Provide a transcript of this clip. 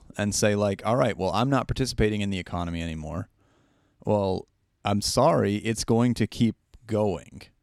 and say, like, all right, well, I'm not participating in the economy anymore. Well, I'm sorry. It's going to keep going.